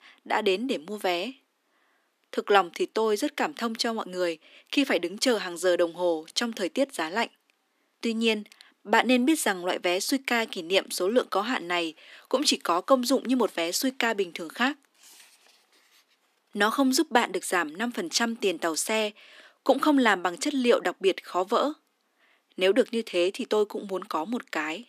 đã đến để mua vé thực lòng thì tôi rất cảm thông cho mọi người khi phải đứng chờ hàng giờ đồng hồ trong thời tiết giá lạnh tuy nhiên bạn nên biết rằng loại vé Suica kỷ niệm số lượng có hạn này cũng chỉ có công dụng như một vé Suica bình thường khác. Nó không giúp bạn được giảm 5% tiền tàu xe, cũng không làm bằng chất liệu đặc biệt khó vỡ. Nếu được như thế thì tôi cũng muốn có một cái.